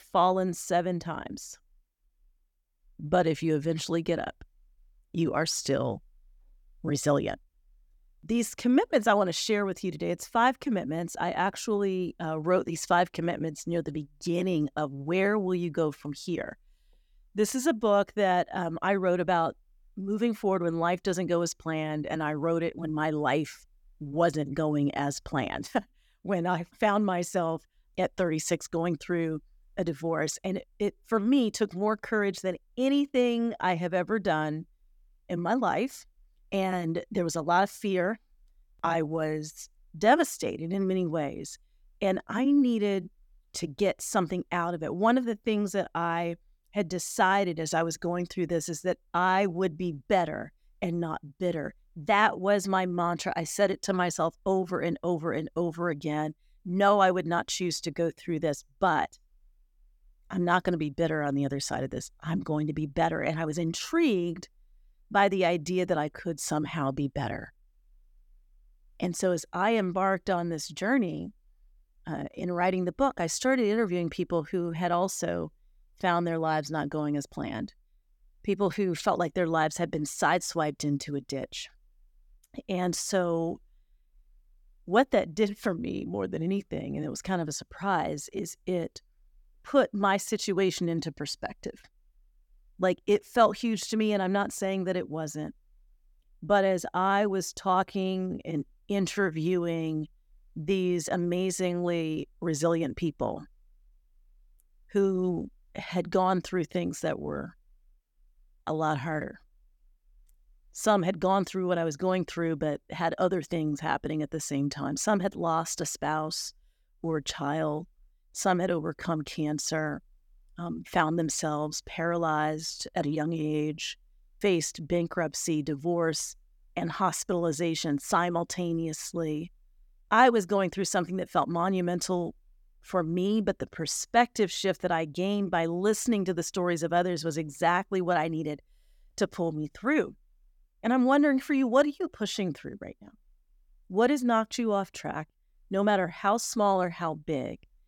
fallen seven times but if you eventually get up you are still resilient these commitments i want to share with you today it's five commitments i actually uh, wrote these five commitments near the beginning of where will you go from here this is a book that um, i wrote about moving forward when life doesn't go as planned and i wrote it when my life wasn't going as planned when i found myself at 36, going through a divorce. And it, it for me took more courage than anything I have ever done in my life. And there was a lot of fear. I was devastated in many ways. And I needed to get something out of it. One of the things that I had decided as I was going through this is that I would be better and not bitter. That was my mantra. I said it to myself over and over and over again. No, I would not choose to go through this, but I'm not going to be bitter on the other side of this. I'm going to be better. And I was intrigued by the idea that I could somehow be better. And so, as I embarked on this journey uh, in writing the book, I started interviewing people who had also found their lives not going as planned, people who felt like their lives had been sideswiped into a ditch. And so, what that did for me more than anything, and it was kind of a surprise, is it put my situation into perspective. Like it felt huge to me, and I'm not saying that it wasn't. But as I was talking and interviewing these amazingly resilient people who had gone through things that were a lot harder. Some had gone through what I was going through, but had other things happening at the same time. Some had lost a spouse or a child. Some had overcome cancer, um, found themselves paralyzed at a young age, faced bankruptcy, divorce, and hospitalization simultaneously. I was going through something that felt monumental for me, but the perspective shift that I gained by listening to the stories of others was exactly what I needed to pull me through. And I'm wondering for you, what are you pushing through right now? What has knocked you off track, no matter how small or how big?